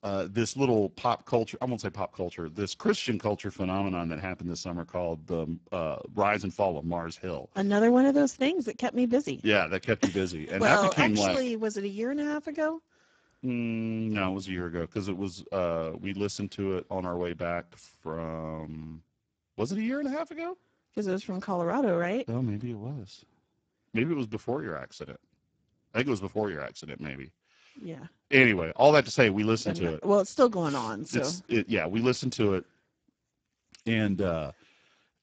this little pop culture i won't say pop culture this christian culture phenomenon that happened this summer called the uh, rise and fall of mars hill another one of those things that kept me busy yeah that kept you busy and well, that became actually like, was it a year and a half ago Mm, no, it was a year ago because it was, uh, we listened to it on our way back from. Was it a year and a half ago? Because it was from Colorado, right? Oh, maybe it was. Maybe it was before your accident. I think it was before your accident, maybe. Yeah. Anyway, all that to say, we listened Doesn't to not, it. Well, it's still going on. So, it's, it, yeah, we listened to it. And, uh,